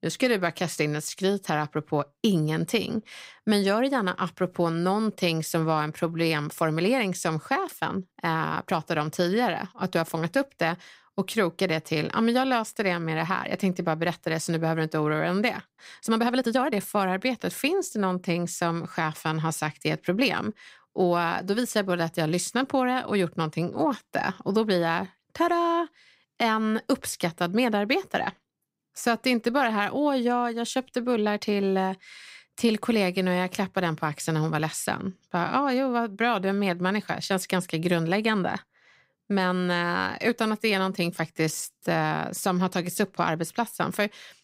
nu ska du bara kasta in ett skryt här apropå ingenting, men gör gärna apropå någonting som var en problemformulering som chefen eh, pratade om tidigare, att du har fångat upp det och kroka det till, ja ah, men jag löste det med det här. Jag tänkte bara berätta det, så nu behöver du inte oroa dig om det. Så man behöver lite göra det förarbetet. Finns det någonting som chefen har sagt är ett problem? Och då visar jag både att jag lyssnar på det och gjort någonting åt det. Och då blir jag, ta en uppskattad medarbetare. Så att det inte bara är, åh ja, jag köpte bullar till, till kollegorna och jag klappade den på axeln när hon var ledsen. Ja, ah, jo vad bra, du är en medmänniska. Känns ganska grundläggande. Men utan att det är någonting faktiskt som har tagits upp på arbetsplatsen. För